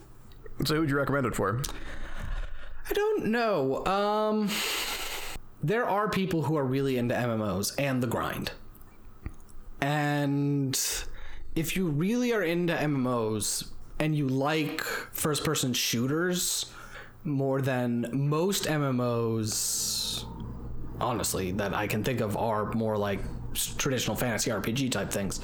so who would you recommend it for i don't know um there are people who are really into mmos and the grind and if you really are into mmos and you like first person shooters more than most MMOs, honestly, that I can think of are more like traditional fantasy RPG type things.